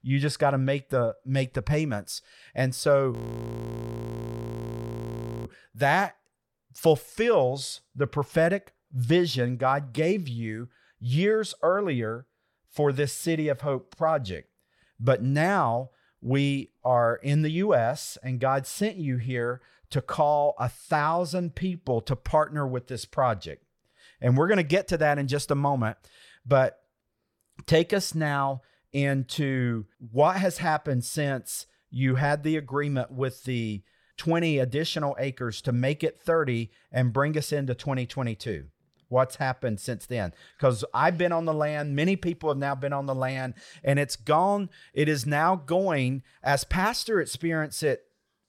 you just got to make the make the payments and so that fulfills the prophetic Vision God gave you years earlier for this City of Hope project. But now we are in the U.S., and God sent you here to call a thousand people to partner with this project. And we're going to get to that in just a moment. But take us now into what has happened since you had the agreement with the 20 additional acres to make it 30 and bring us into 2022 what's happened since then cuz I've been on the land many people have now been on the land and it's gone it is now going as pastor experienced it